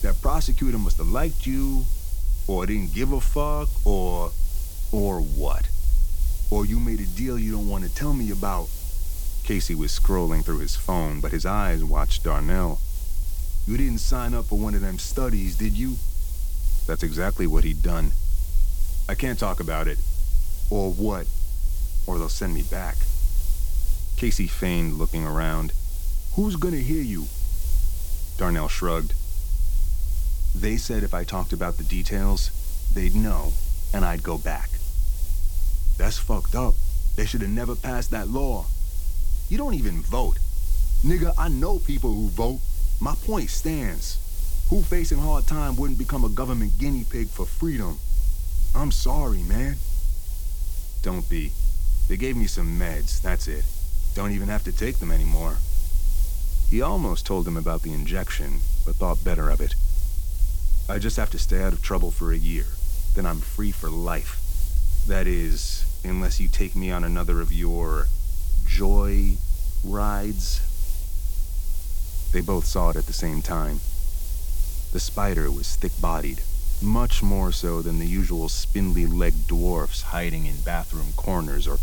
That prosecutor must have liked you, or didn't give a fuck, or. or what? Or you made a deal you don't want to tell me about. Casey was scrolling through his phone, but his eyes watched Darnell. You didn't sign up for one of them studies, did you? That's exactly what he'd done. I can't talk about it or what or they'll send me back casey feigned looking around who's gonna hear you darnell shrugged they said if i talked about the details they'd know and i'd go back that's fucked up they should have never passed that law you don't even vote nigga i know people who vote my point stands who facing hard time wouldn't become a government guinea pig for freedom i'm sorry man don't be. They gave me some meds, that's it. Don't even have to take them anymore. He almost told him about the injection, but thought better of it. I just have to stay out of trouble for a year, then I'm free for life. That is, unless you take me on another of your joy rides. They both saw it at the same time. The spider was thick bodied. Much more so than the usual spindly legged dwarfs hiding in bathroom corners or